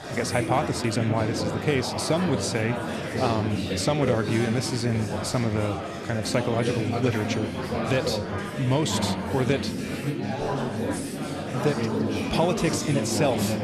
I guess, hypotheses on why this is the case. Some would say, um, some would argue, and this is in some of the kind of psychological literature that most, or that, that politics in itself